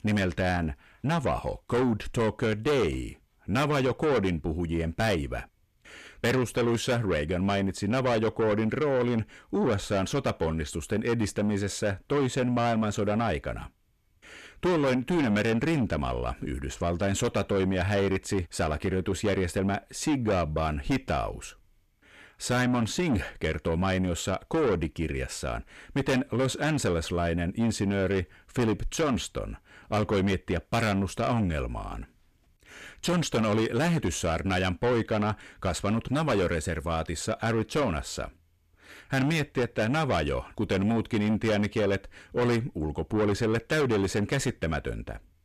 nimeltään Navajo Code Talker Day, Navajo puhujien päivä. Perusteluissa Reagan mainitsi Navajo-koodin roolin USA:n sotaponnistusten edistämisessä toisen maailmansodan aikana. Tuolloin Tyynämeren rintamalla Yhdysvaltain sotatoimia häiritsi salakirjoitusjärjestelmä Sigaban hitaus. Simon Singh kertoo mainiossa koodikirjassaan, miten Los angeles insinööri Philip Johnston alkoi miettiä parannusta ongelmaan. Johnston oli lähetyssaarnajan poikana kasvanut Navajo-reservaatissa Arizonassa – hän mietti, että Navajo, kuten muutkin intianikielet, oli ulkopuoliselle täydellisen käsittämätöntä.